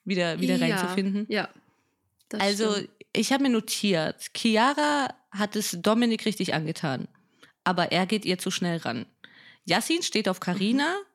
wieder, wieder ja. reinzufinden. Ja. Also stimmt. ich habe mir notiert, Chiara hat es Dominik richtig angetan, aber er geht ihr zu schnell ran. Yasin steht auf Karina,